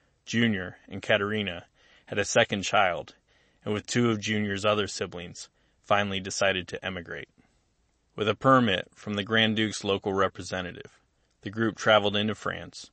Junior and Katerina had a second child, and with two of Junior's other siblings, finally decided to emigrate. With a permit from the Grand Duke's local representative, the group traveled into France,